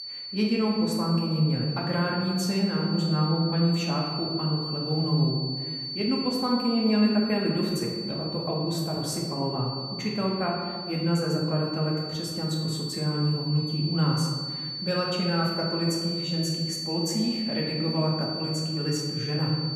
Jedinou poslankyni měli agrárníci, nám už známou paní v šátku Anu Chlebounovou. Jednu poslankyni měli také lidovci, byla to Augusta Rosipalová, učitelka, jedna ze zakladatelek křesťansko-sociálního hnutí u nás. Byla činná v katolických ženských spolcích, redigovala katolický list Žena.